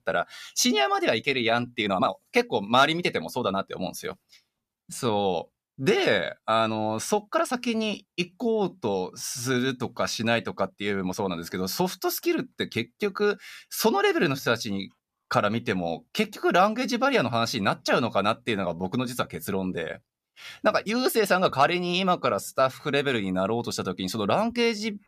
たら、シニアまではいけるやんっていうのは、まあ、結構周り見ててもそうだなって思うんですよ。そう。であのそっから先に行こうとするとかしないとかっていうのもそうなんですけどソフトスキルって結局そのレベルの人たちにから見ても結局ランゲージバリアの話になっちゃうのかなっていうのが僕の実は結論でなんか優生さんが仮に今からスタッフレベルになろうとした時にそのランゲージ